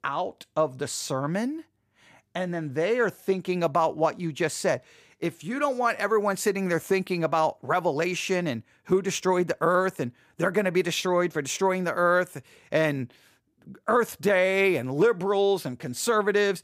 out of the sermon, and then they are thinking about what you just said. If you don't want everyone sitting there thinking about Revelation and who destroyed the earth, and they're gonna be destroyed for destroying the earth, and Earth Day, and liberals and conservatives,